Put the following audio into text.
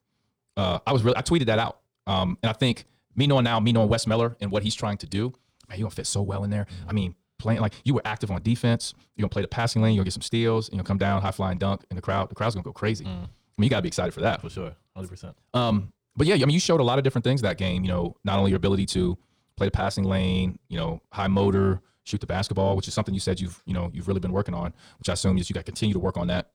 uh I was really—I tweeted that out, um, and I think me knowing now, me knowing wes Miller and what he's trying to do, man, you're gonna fit so well in there. Mm. I mean, playing like you were active on defense. You're gonna play the passing lane. You're gonna get some steals. You're gonna come down, high flying dunk, and the crowd—the crowd's gonna go crazy. Mm. I mean, you got to be excited for that. For sure, 100%. Um, but, yeah, I mean, you showed a lot of different things that game, you know, not only your ability to play the passing lane, you know, high motor, shoot the basketball, which is something you said you've, you know, you've really been working on, which I assume is you got to continue to work on that,